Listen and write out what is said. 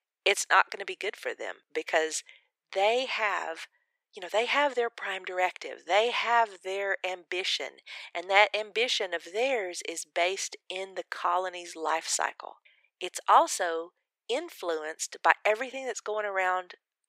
it's not going to be good for them because they have you know they have their prime directive they have their ambition and that ambition of theirs is based in the colony's life cycle it's also influenced by everything that's going around